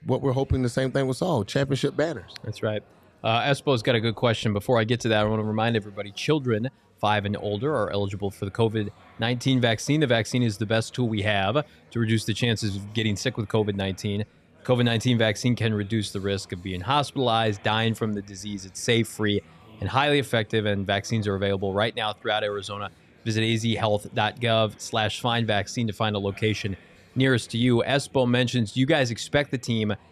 what we're hoping the same thing with all championship banners that's right uh, Espo's got a good question. Before I get to that, I want to remind everybody children five and older are eligible for the COVID nineteen vaccine. The vaccine is the best tool we have to reduce the chances of getting sick with COVID-19. The COVID-19 vaccine can reduce the risk of being hospitalized, dying from the disease. It's safe, free, and highly effective. And vaccines are available right now throughout Arizona. Visit azhealth.gov/slash find vaccine to find a location nearest to you. Espo mentions do you guys expect the team